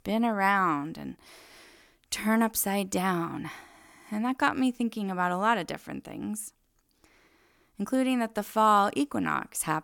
around and. Turn upside down. And that got me thinking about a lot of different things, including that the fall equinox